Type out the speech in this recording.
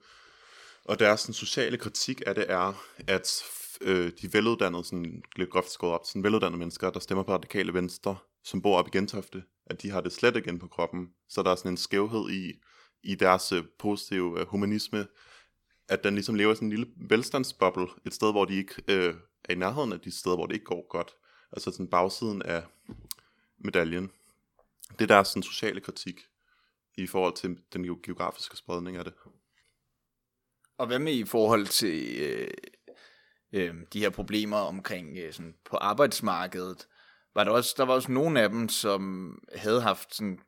Og deres sociale kritik af det er, at uh, de veluddannede, sådan, lidt op, sådan veluddannede mennesker, der stemmer på radikale venstre, som bor op i Gentofte, at de har det slet ikke inde på kroppen. Så der er sådan en skævhed i, i deres uh, positive uh, humanisme, at den ligesom lever i sådan en lille velstandsboble, et sted, hvor de ikke uh, er i nærheden af de steder, hvor det ikke går godt. Altså sådan bagsiden af medaljen. Det er der er sådan sociale kritik i forhold til den geografiske spredning af det. Og hvad med i forhold til øh, øh, de her problemer omkring sådan på arbejdsmarkedet var der også der var også nogle af dem som havde haft sådan